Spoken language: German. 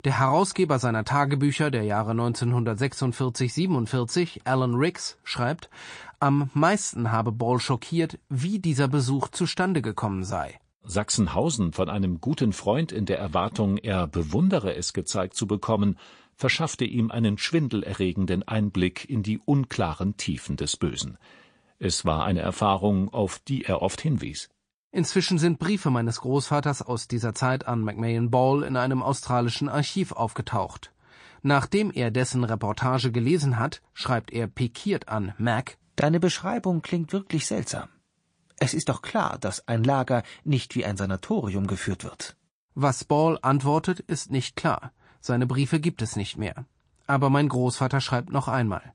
Der Herausgeber seiner Tagebücher der Jahre 1946-47, Alan Riggs, schreibt: Am meisten habe Ball schockiert, wie dieser Besuch zustande gekommen sei. Sachsenhausen von einem guten Freund in der Erwartung, er bewundere es gezeigt zu bekommen, verschaffte ihm einen schwindelerregenden Einblick in die unklaren Tiefen des Bösen. Es war eine Erfahrung, auf die er oft hinwies. Inzwischen sind Briefe meines Großvaters aus dieser Zeit an MacMahon Ball in einem australischen Archiv aufgetaucht. Nachdem er dessen Reportage gelesen hat, schreibt er pikiert an Mac: Deine Beschreibung klingt wirklich seltsam. Es ist doch klar, dass ein Lager nicht wie ein Sanatorium geführt wird. Was Ball antwortet, ist nicht klar. Seine Briefe gibt es nicht mehr. Aber mein Großvater schreibt noch einmal.